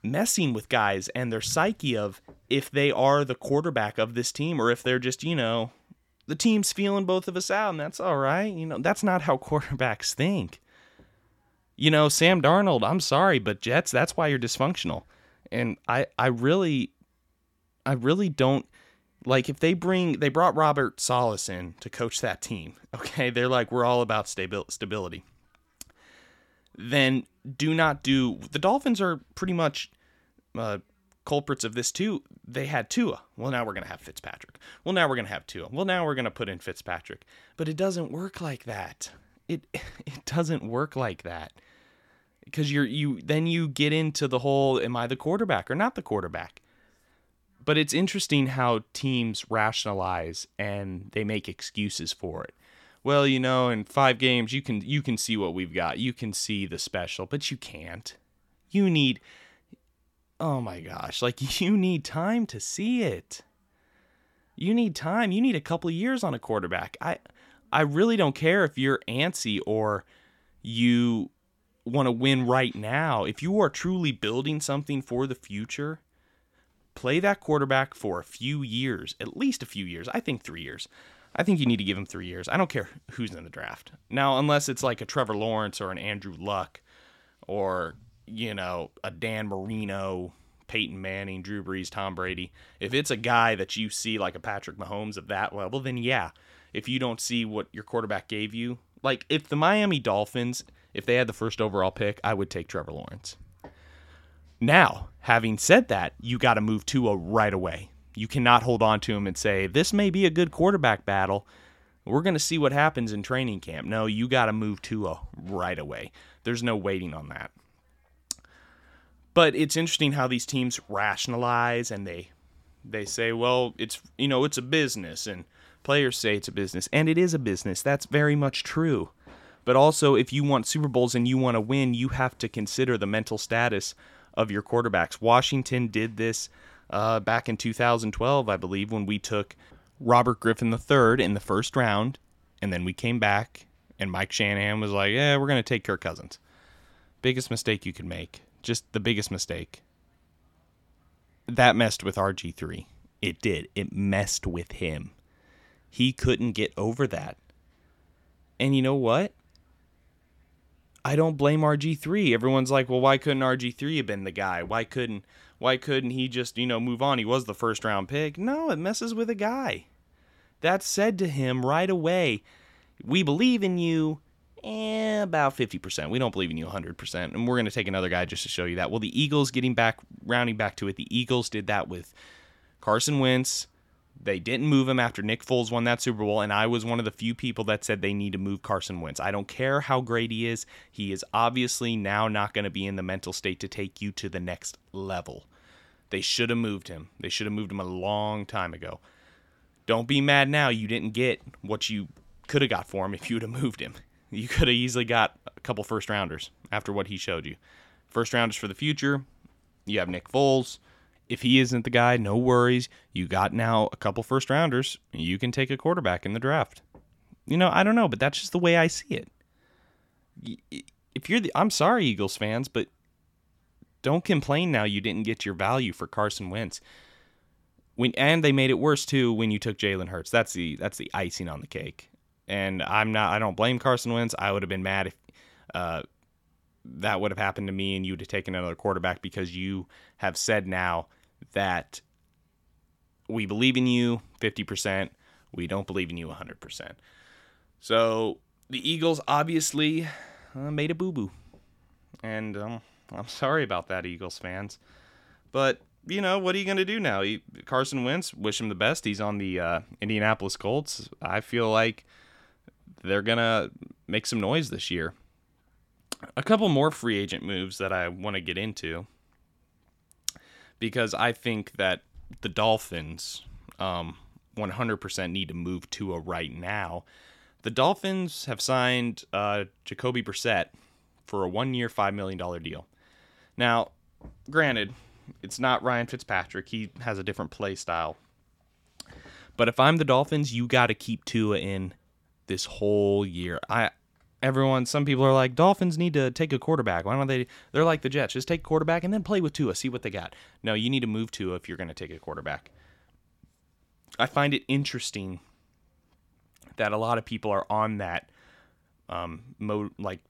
messing with guys and their psyche of if they are the quarterback of this team or if they're just, you know, the team's feeling both of us out and that's all right. You know, that's not how quarterbacks think. You know, Sam Darnold, I'm sorry, but Jets, that's why you're dysfunctional. And I I really I really don't like if they bring they brought Robert Solis in to coach that team, okay? They're like we're all about stabi- stability. Then do not do the Dolphins are pretty much uh, culprits of this too. They had Tua. Well now we're gonna have Fitzpatrick. Well now we're gonna have Tua. Well now we're gonna put in Fitzpatrick. But it doesn't work like that. It it doesn't work like that because you're you then you get into the whole am I the quarterback or not the quarterback but it's interesting how teams rationalize and they make excuses for it. Well, you know, in 5 games you can you can see what we've got. You can see the special, but you can't. You need oh my gosh, like you need time to see it. You need time. You need a couple of years on a quarterback. I I really don't care if you're antsy or you want to win right now. If you are truly building something for the future, play that quarterback for a few years at least a few years i think three years i think you need to give him three years i don't care who's in the draft now unless it's like a trevor lawrence or an andrew luck or you know a dan marino peyton manning drew brees tom brady if it's a guy that you see like a patrick mahomes of that level then yeah if you don't see what your quarterback gave you like if the miami dolphins if they had the first overall pick i would take trevor lawrence now, having said that, you gotta move to a right away. You cannot hold on to him and say, this may be a good quarterback battle. We're gonna see what happens in training camp. No, you gotta move to a right away. There's no waiting on that. But it's interesting how these teams rationalize and they they say, well, it's you know, it's a business, and players say it's a business, and it is a business. That's very much true. But also, if you want Super Bowls and you want to win, you have to consider the mental status of of your quarterbacks. Washington did this uh back in 2012, I believe, when we took Robert Griffin III in the first round, and then we came back and Mike Shanahan was like, "Yeah, we're going to take Kirk Cousins." Biggest mistake you can make. Just the biggest mistake. That messed with RG3. It did. It messed with him. He couldn't get over that. And you know what? i don't blame rg3 everyone's like well why couldn't rg3 have been the guy why couldn't why couldn't he just you know move on he was the first round pick no it messes with a guy that said to him right away we believe in you eh, about 50% we don't believe in you 100% and we're going to take another guy just to show you that well the eagles getting back rounding back to it the eagles did that with carson Wentz, they didn't move him after Nick Foles won that Super Bowl, and I was one of the few people that said they need to move Carson Wentz. I don't care how great he is. He is obviously now not going to be in the mental state to take you to the next level. They should have moved him. They should have moved him a long time ago. Don't be mad now. You didn't get what you could have got for him if you would have moved him. You could have easily got a couple first rounders after what he showed you. First rounders for the future. You have Nick Foles. If he isn't the guy, no worries. You got now a couple first rounders. You can take a quarterback in the draft. You know, I don't know, but that's just the way I see it. If you're the, I'm sorry, Eagles fans, but don't complain now. You didn't get your value for Carson Wentz. When, and they made it worse too when you took Jalen Hurts. That's the that's the icing on the cake. And I'm not, I don't blame Carson Wentz. I would have been mad if uh, that would have happened to me and you'd have taken another quarterback because you have said now. That we believe in you 50%, we don't believe in you 100%. So the Eagles obviously made a boo boo. And um, I'm sorry about that, Eagles fans. But, you know, what are you going to do now? He, Carson Wentz, wish him the best. He's on the uh, Indianapolis Colts. I feel like they're going to make some noise this year. A couple more free agent moves that I want to get into. Because I think that the Dolphins um, 100% need to move Tua right now. The Dolphins have signed uh, Jacoby Brissett for a one year, $5 million deal. Now, granted, it's not Ryan Fitzpatrick. He has a different play style. But if I'm the Dolphins, you got to keep Tua in this whole year. I. Everyone, some people are like, Dolphins need to take a quarterback. Why don't they? They're like the Jets, just take quarterback and then play with Tua, see what they got. No, you need to move Tua if you're going to take a quarterback. I find it interesting that a lot of people are on that um mode, like